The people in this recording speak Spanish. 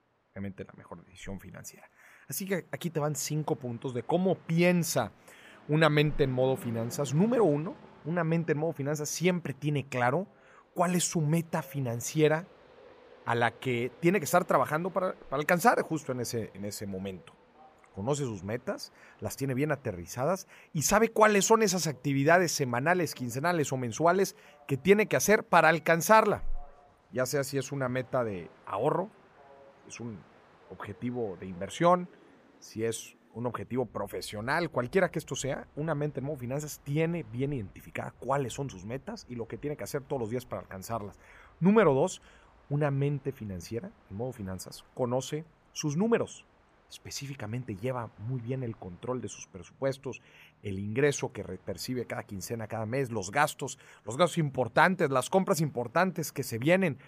realmente la mejor decisión financiera. Así que aquí te van cinco puntos de cómo piensa una mente en modo finanzas. Número uno, una mente en modo finanzas siempre tiene claro cuál es su meta financiera a la que tiene que estar trabajando para, para alcanzar justo en ese, en ese momento. Conoce sus metas, las tiene bien aterrizadas y sabe cuáles son esas actividades semanales, quincenales o mensuales que tiene que hacer para alcanzarla. Ya sea si es una meta de ahorro, si es un... Objetivo de inversión, si es un objetivo profesional, cualquiera que esto sea, una mente en modo finanzas tiene bien identificada cuáles son sus metas y lo que tiene que hacer todos los días para alcanzarlas. Número dos, una mente financiera en modo finanzas conoce sus números, específicamente lleva muy bien el control de sus presupuestos, el ingreso que percibe cada quincena, cada mes, los gastos, los gastos importantes, las compras importantes que se vienen.